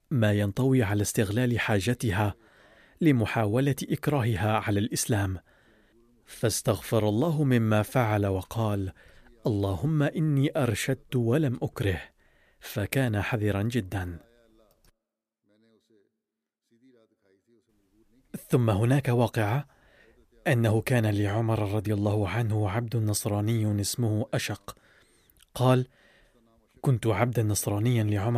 ما ينطوي على استغلال حاجتها لمحاوله اكراهها على الاسلام فاستغفر الله مما فعل وقال اللهم اني ارشدت ولم اكره فكان حذرا جدا ثم هناك واقعه انه كان لعمر رضي الله عنه عبد نصراني اسمه اشق قال كنت عبدا نصرانيا